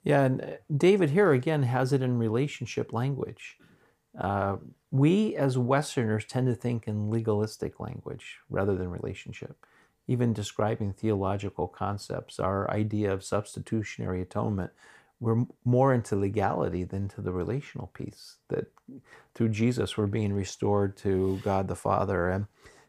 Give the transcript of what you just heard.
Yeah, and David here again has it in relationship language. Uh, we as Westerners tend to think in legalistic language rather than relationship. Even describing theological concepts, our idea of substitutionary atonement, we're more into legality than to the relational piece that through Jesus we're being restored to God the Father. And